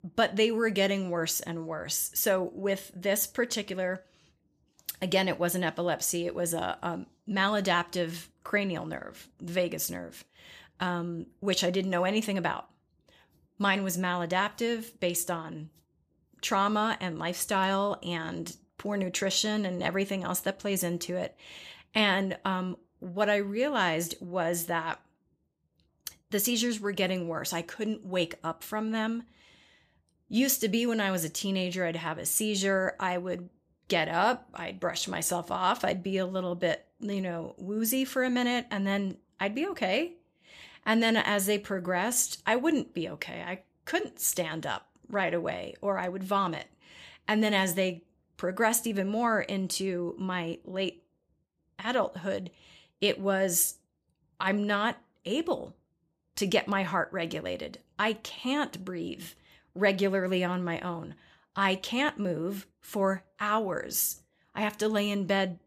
but they were getting worse and worse. So, with this particular, again, it wasn't epilepsy, it was a, a maladaptive cranial nerve, vagus nerve, um, which I didn't know anything about. Mine was maladaptive based on trauma and lifestyle and poor nutrition and everything else that plays into it and um, what i realized was that the seizures were getting worse i couldn't wake up from them used to be when i was a teenager i'd have a seizure i would get up i'd brush myself off i'd be a little bit you know woozy for a minute and then i'd be okay and then as they progressed i wouldn't be okay i couldn't stand up Right away, or I would vomit. And then, as they progressed even more into my late adulthood, it was I'm not able to get my heart regulated. I can't breathe regularly on my own. I can't move for hours. I have to lay in bed